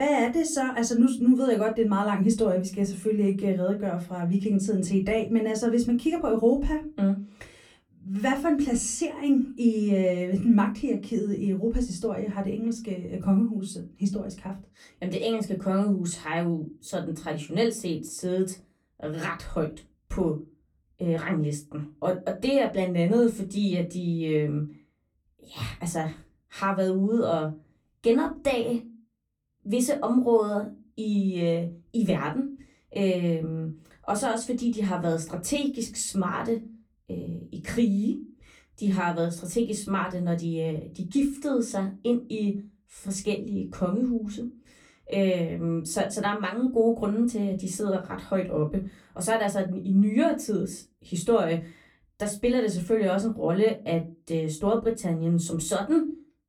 er det så? Altså, nu, nu ved jeg godt, at det er en meget lang historie, vi skal selvfølgelig ikke redegøre fra vikingetiden til i dag, men altså, hvis man kigger på Europa. Mm. Hvad for en placering i den øh, magthierarkid i Europas historie har det engelske kongehus historisk haft? Jamen det engelske kongehus har jo sådan traditionelt set siddet ret højt på øh, ranglisten. Og, og det er blandt andet fordi, at de øh, ja, altså har været ude og genopdage visse områder i, øh, i verden. Øh, og så også fordi de har været strategisk smarte. I krige. De har været strategisk smarte, når de, de giftede sig ind i forskellige kongehuse. Så der er mange gode grunde til, at de sidder ret højt oppe. Og så er der altså i nyere tids historie, der spiller det selvfølgelig også en rolle, at Storbritannien som sådan